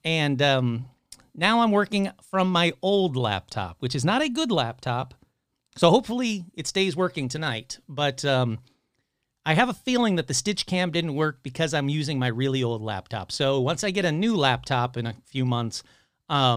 and um, now I'm working from my old laptop, which is not a good laptop. So hopefully it stays working tonight. But um, I have a feeling that the Stitch Cam didn't work because I'm using my really old laptop. So once I get a new laptop in a few months,